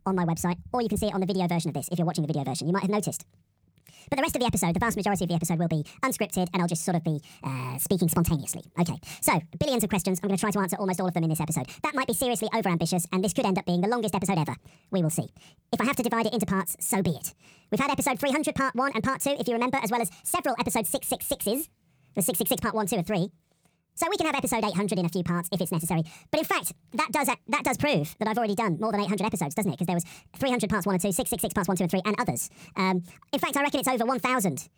on my website, or you can see it on the video version of this if you're watching the video version. You might have noticed. But the rest of the episode, the vast majority of the episode, will be unscripted and I'll just sort of be uh, speaking spontaneously. Okay. So, billions of questions. I'm going to try to answer almost all of them in this episode. That might be seriously overambitious and this could end up being the longest episode ever. We will see. If I have to divide it into parts, so be it. We've had episode 300, part one and part two, if you remember, as well as several episode 666s. Was six six six part one, two, and three, so we can have episode eight hundred in a few parts if it's necessary. But in fact, that does that does prove that I've already done more than eight hundred episodes, doesn't it? Because there was three hundred parts one or two, six six six parts one, two, and three, and others. Um, in fact, I reckon it's over one thousand